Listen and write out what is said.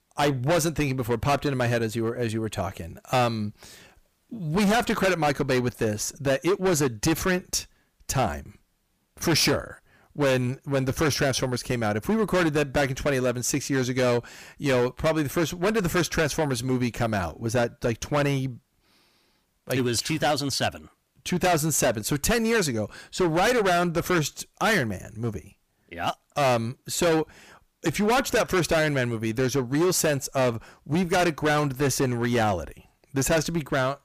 I wasn't thinking before. It popped into my head as you were, as you were talking. Um, we have to credit Michael Bay with this that it was a different time, for sure. When, when the first Transformers came out, if we recorded that back in 2011, six years ago, you know, probably the first. When did the first Transformers movie come out? Was that like 20? Like, it was 2007. 2007 so 10 years ago so right around the first iron man movie yeah um so if you watch that first iron man movie there's a real sense of we've got to ground this in reality this has to be ground